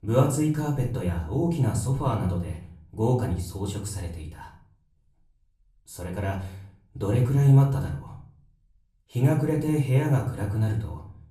分厚いカーペットや大きなソファーなどで豪華に装飾されていたそれれからどれくらどくい待っただろう日が暮れて部屋が暗くなると